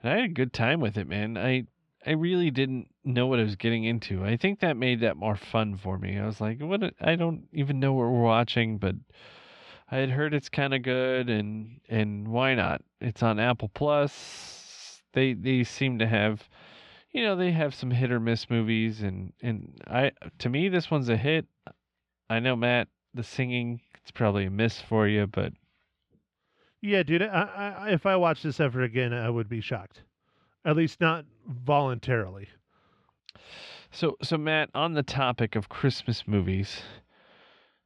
I had a good time with it, man. I I really didn't know what I was getting into. I think that made that more fun for me. I was like, what? A, I don't even know what we're watching, but I had heard it's kind of good. And and why not? It's on Apple Plus. They they seem to have, you know, they have some hit or miss movies. And and I to me, this one's a hit. I know, Matt, the singing. Probably a miss for you, but yeah, dude. I, I if I watch this ever again, I would be shocked at least not voluntarily. So, so Matt, on the topic of Christmas movies,